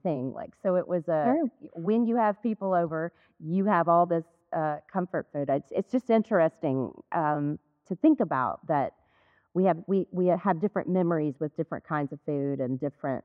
thing. Like so, it was a sure. when you have people over, you have all this uh, comfort food. It's, it's just interesting um, to think about that we have we we have different memories with different kinds of food and different.